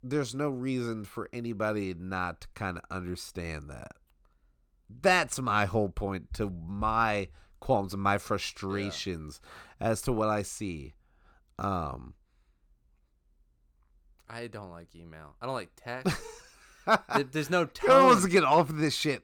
there's no reason for anybody not to kind of understand that that's my whole point to my qualms and my frustrations yeah. as to what I see um i don't like email i don't like text there's no want to get off of this shit